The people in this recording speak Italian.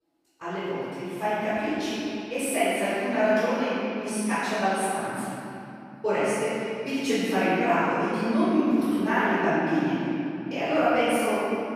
Alle volte fa i capricci e senza alcuna ragione mi scaccia dalla stanza. Oreste mi dice di fare il bravo e di non importunare le bambine. E allora penso